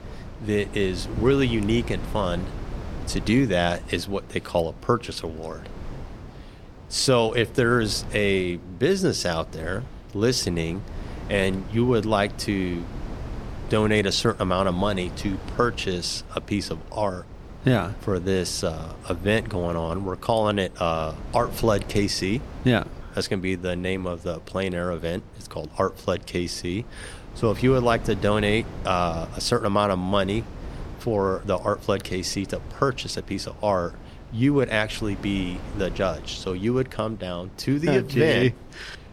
that is really unique and fun to do that is what they call a purchase award. So, if there is a business out there listening, and you would like to. Donate a certain amount of money to purchase a piece of art yeah. for this uh, event going on. We're calling it uh, Art Flood KC. Yeah, That's going to be the name of the plein air event. It's called Art Flood KC. So if you would like to donate uh, a certain amount of money for the Art Flood KC to purchase a piece of art, you would actually be the judge. So you would come down to the oh, event, gee.